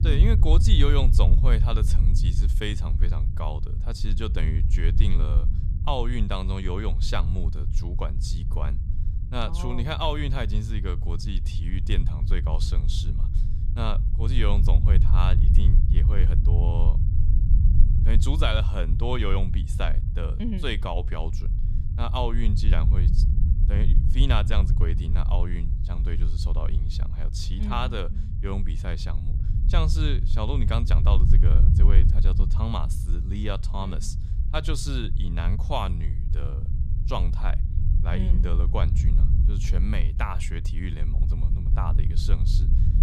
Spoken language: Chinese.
对，因为国际游泳总会它的层级是非常非常高的，它其实就等于决定了奥运当中游泳项目的主管机关。那除你看奥运，它已经是一个国际体育殿堂最高盛世嘛。那国际游泳总会它一定也会很多，等于主宰了很多游泳比赛的最高标准。那奥运既然会。等于 FINA 这样子规定，那奥运相对就是受到影响，还有其他的游泳比赛项目、嗯嗯，像是小鹿你刚刚讲到的这个，这位他叫做汤马斯 Leah Thomas，、嗯、他就是以男跨女的状态来赢得了冠军啊、嗯，就是全美大学体育联盟这么那么大的一个盛世